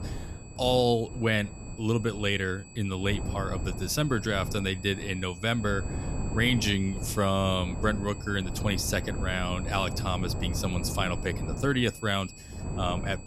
all went a little bit later in the late part of the December draft than they did in November ranging from brent rooker in the 22nd round alec thomas being someone's final pick in the 30th round um, at